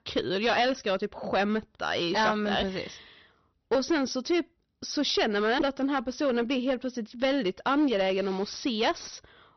kul, jag älskar att typ skämta i ja, chattar. Och sen så typ, så känner man ändå att den här personen blir helt plötsligt väldigt angelägen om att ses.